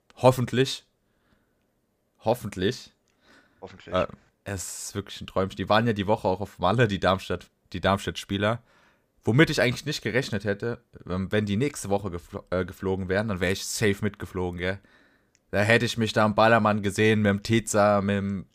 Hoffentlich, hoffentlich, hoffentlich. Äh, es ist wirklich ein Träumchen. Die waren ja die Woche auch auf Malle, die, Darmstadt, die Darmstadt-Spieler, womit ich eigentlich nicht gerechnet hätte. Wenn die nächste Woche gefl- äh, geflogen wären, dann wäre ich safe mitgeflogen. Gell? Da hätte ich mich da am Ballermann gesehen, mit dem Tizer, mit dem